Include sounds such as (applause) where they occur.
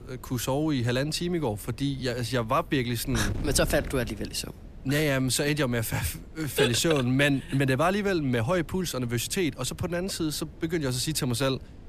kunne sove i halvanden time i går, fordi jeg, altså, jeg var virkelig sådan... Men så faldt du alligevel i søvn. Nej, så endte jeg med at falde, falde i søvn. (laughs) men, men det var alligevel med høj puls og nervøsitet. Og så på den anden side, så begyndte jeg også at sige til mig selv,